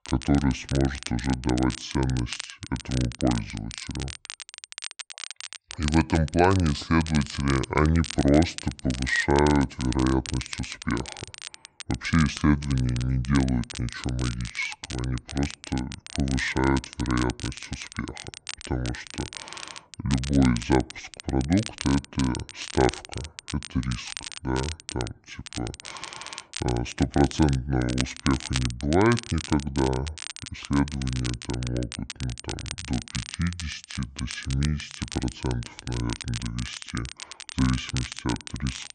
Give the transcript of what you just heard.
которая сможет уже давать ценность этому пользователю. И в этом плане исследователи они просто повышают вероятность успеха. Вообще исследования не делают ничего магического, они просто повышают вероятность успеха, потому что любой запуск продукта — это ставка, это риск, да, там, типа, стопроцентного успеха не бывает никогда, исследования там могут, ну, там, до 50, до 70 процентов, наверное, довести, в зависимости от